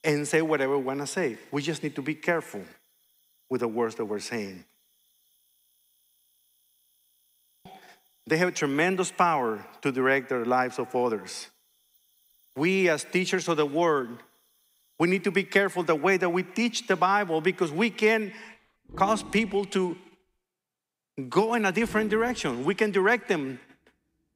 and say whatever we want to say. We just need to be careful with the words that we're saying. they have tremendous power to direct the lives of others. We, as teachers of the Word, we need to be careful the way that we teach the Bible because we can cause people to go in a different direction. We can direct them.